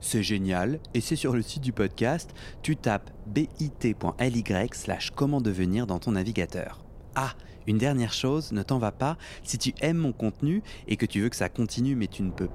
C'est génial et c'est sur le site du podcast. Tu tapes bit.ly/comment-devenir dans ton navigateur. Ah, une dernière chose, ne t'en va pas si tu aimes mon contenu et que tu veux que ça continue, mais tu ne peux